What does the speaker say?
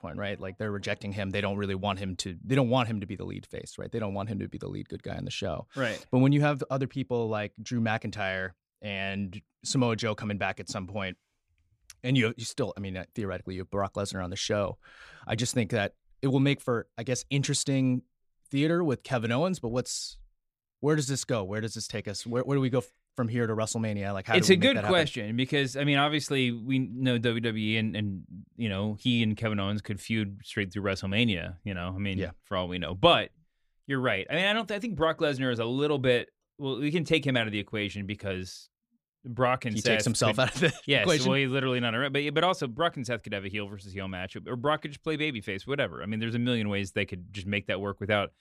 right? Like they're rejecting him; they don't really want him to. They don't want him to be the lead face, right? They don't want him to be the lead good guy on the show, right? But when you have other people like Drew McIntyre and Samoa Joe coming back at some point, and you, you still, I mean, theoretically you have Brock Lesnar on the show, I just think that it will make for, I guess, interesting theater with Kevin Owens. But what's where does this go where does this take us where, where do we go from here to wrestlemania like how it's do we a good question because i mean obviously we know wwe and, and you know he and kevin owens could feud straight through wrestlemania you know i mean yeah. for all we know but you're right i mean i don't th- i think brock lesnar is a little bit well we can take him out of the equation because Brock and he Seth, he takes himself we, out of the Yeah, well, he's literally not around. But but also, Brock and Seth could have a heel versus heel match, or Brock could just play babyface. Whatever. I mean, there's a million ways they could just make that work without